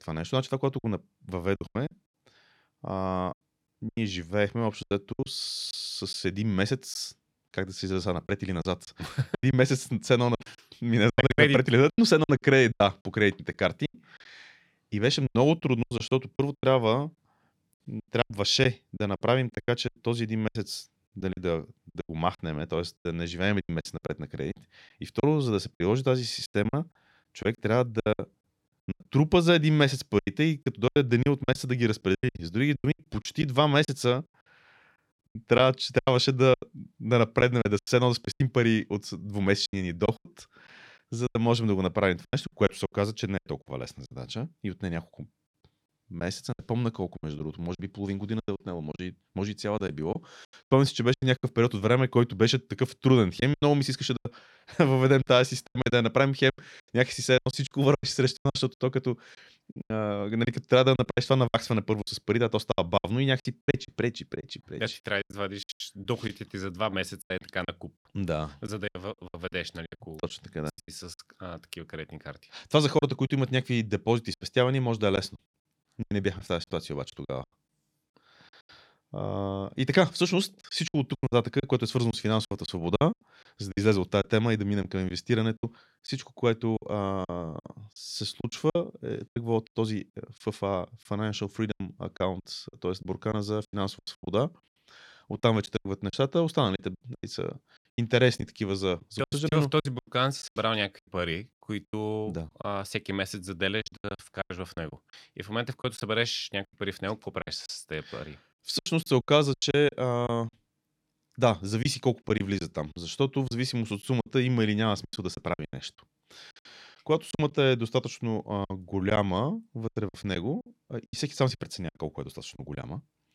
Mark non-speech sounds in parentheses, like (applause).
това нещо, значи това, което го въведохме, ние живеехме общо взето с, с един месец как да се изразя напред или назад. Един месец цено на... Ми не знам (сък) на дали или назад, но цено на кредит, да, по кредитните карти. И беше много трудно, защото първо трябва трябваше да направим така, че този един месец дали да, да го махнем, т.е. да не живеем един месец напред на кредит. И второ, за да се приложи тази система, човек трябва да натрупа за един месец парите и като дойде дни от месеца да ги разпредели. С други думи, почти два месеца Трябваше да напреднеме, да напреднем, да, се едно да спестим пари от двумесечния ни доход, за да можем да го направим това нещо, което се оказа, че не е толкова лесна задача и от е няколко месеца, не помна колко, между другото. Може би половин година да е отнело, може, и, може и цяла да е било. Спомням си, че беше някакъв период от време, който беше такъв труден. Хем много ми се искаше да въведем тази система и да я направим хем. си се едно всичко вървеше срещу нас, защото то като, а, нали, като, трябва да направиш това наваксване първо с пари, да то става бавно и някакси пречи, пречи, пречи. пречи. Значи, да, трябва да извадиш доходите ти за два месеца е така на куп. Да. За да я въведеш, нали, ако Точно така, да. си с а, такива кредитни карти. Това за хората, които имат някакви депозити и спестявания, може да е лесно. Ние не бяхме в тази ситуация обаче тогава. А, и така всъщност всичко от тук нататъка, което е свързано с финансовата свобода, за да излезе от тази тема и да минем към инвестирането, всичко което а, се случва е, тръгва от този FFA Financial Freedom Account, т.е. буркана за финансова свобода. Оттам вече тръгват нещата. Останалите нали, са интересни такива за, за обсъждане. Е, ти в този буркан си събрал някакви пари, които да. а, всеки месец заделеш да вкараш в него. И в момента, в който събереш някакви пари в него, какво правиш с тези пари? Всъщност се оказа, че а, да, зависи колко пари влиза там. Защото в зависимост от сумата има или няма смисъл да се прави нещо. Когато сумата е достатъчно а, голяма вътре в него, а, и всеки сам си предсеня колко е достатъчно голяма